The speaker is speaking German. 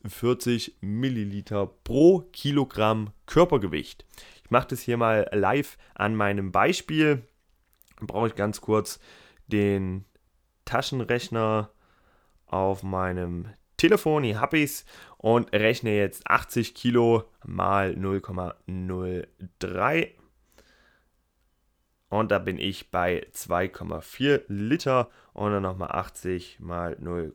40 Milliliter pro Kilogramm Körpergewicht. Ich mache das hier mal live an meinem Beispiel. Dann brauche ich ganz kurz den Taschenrechner auf meinem Telefon, hier habe ich es. Und rechne jetzt 80 Kilo mal 0,03. Und da bin ich bei 2,4 Liter. Und dann nochmal 80 mal